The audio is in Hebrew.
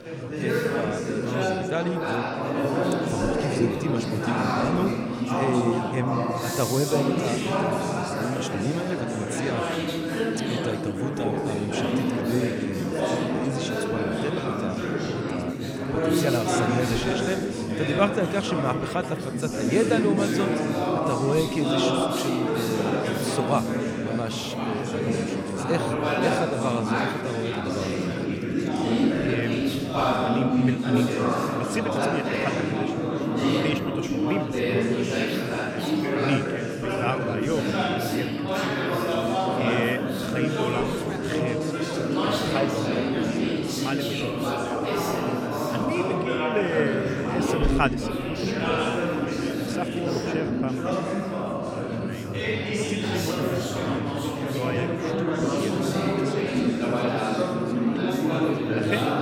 בעולם הדיגיטלי, ו... כבר מרכיב זהותי משמעותי מאוד לנו. אתה רואה בהם את הצדדים השלילים האלה, ואתה מציע את ההתערבות הממשלתית כדי לפחות באיזושהי צורה למתן את הפוטנציאל ההרסני הזה שיש להם. אתה דיברת על כך שמהפכת הפצת הידע לעומת זאת, אתה רואה כאיזשהו סוג של בשורה ממש על האנושות. אז איך הדבר הזה, איך אתה רואה את הדבר הזה מתפתח? אני... מציב את עצמי, אתה התחלת בזה שילדי שנות ה-80, לדוגמה, שהם היום בעצם אני, כן, 44 היום, כן. הייתי אז ילד קטן, חיים בעולם אחר, לצורך העניין, חיו בעולם אחר משזה. מה למשל? אני בגיל 10-11, בשנות ה-80, כשנחשפתי למחשב בפעם הראשונה, רציתי ללמוד לתכנת. לא היה לי שום מקור ידע זמין בישראל באותה התקופה, לא היה כלום, ולכן